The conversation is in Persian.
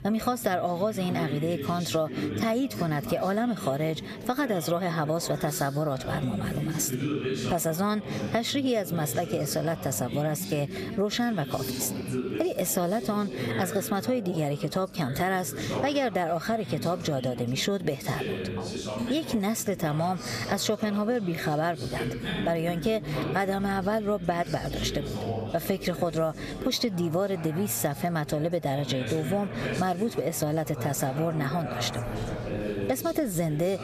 و میخواست در آغاز این عقیده کانت را تایید کند که عالم خارج فقط از راه حواس و تصورات بر ما معلوم است پس از آن تشریحی از مسلک اصالت تصور است که روشن و کافی است ولی اصالت آن از قسمتهای دیگر کتاب کمتر است و اگر در آخر کتاب جا داده میشد بهتر بود یک نسل تمام از شپنهاور بیخبر بودند برای آنکه قدم اول را بد برداشته بود و فکر خود را پشت دیوار دویست صفحه مطالب درجه دوم مربوط به اصالت تصور نهان داشته بود. قسمت زنده